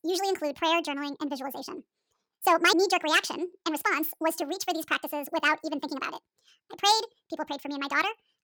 usually include prayer, journaling, and visualization. So, my knee jerk reaction and response was to reach for these practices without even thinking about it. I prayed, people prayed for me and my daughter.